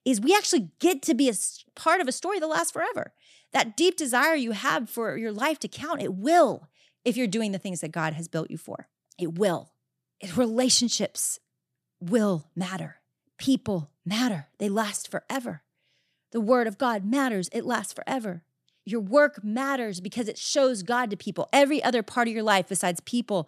is we actually get to be a part of a story that lasts forever. That deep desire you have for your life to count, it will, if you're doing the things that God has built you for. It will. Relationships will matter. People matter. They last forever. The word of God matters, it lasts forever your work matters because it shows god to people every other part of your life besides people